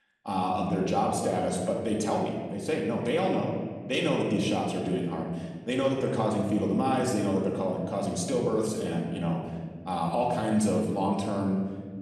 uh, of their job status. But they tell me. They say, no. They all know. They know that these shots are doing harm. They know that they're causing fetal demise. They know that they're causing stillbirths and you know uh, all kinds of long term.